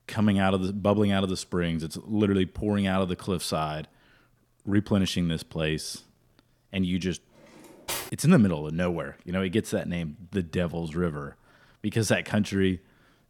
coming out of the bubbling out of the springs. It's literally pouring out of the cliffside, replenishing this place. And you just, it's in the middle of nowhere. You know, it gets that name, the Devil's River, because that country